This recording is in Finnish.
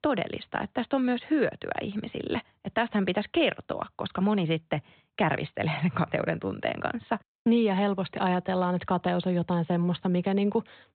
todellista, että tästä on myös hyötyä ihmisille. Että tästähän pitäisi kertoa, koska moni sitten kärvistelee sen kateuden tunteen kanssa. Niin, ja helposti ajatellaan, että kateus on jotain semmoista, mikä niin